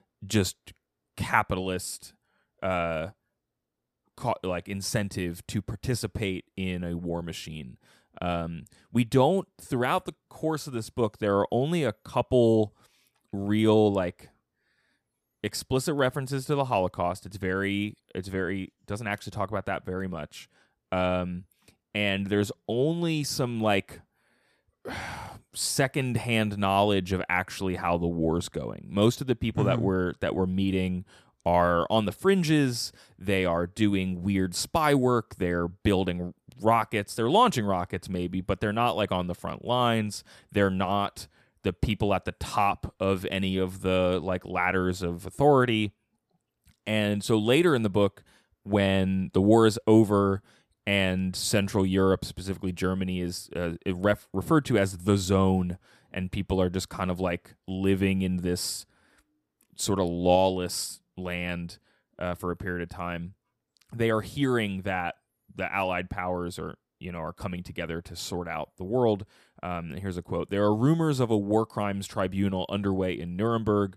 just capitalist uh like incentive to participate in a war machine. Um, we don't, throughout the course of this book, there are only a couple real like explicit references to the Holocaust. It's very, it's very, doesn't actually talk about that very much. Um, and there's only some like secondhand knowledge of actually how the war's going. Most of the people mm-hmm. that were, that were meeting are on the fringes they are doing weird spy work they're building rockets they're launching rockets maybe but they're not like on the front lines they're not the people at the top of any of the like ladders of authority and so later in the book when the war is over and central europe specifically germany is uh, ref- referred to as the zone and people are just kind of like living in this sort of lawless Land uh, for a period of time. They are hearing that the Allied Powers are, you know, are coming together to sort out the world. Um, and here's a quote: "There are rumors of a war crimes tribunal underway in Nuremberg.